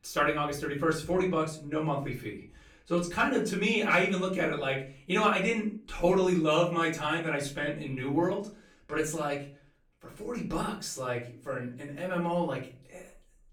starting August 31st, 40 bucks, no monthly fee. So it's kind of, to me, I even look at it like, you know, I didn't totally love my time that I spent in New World, but it's like, for 40 bucks like for an, an mmo like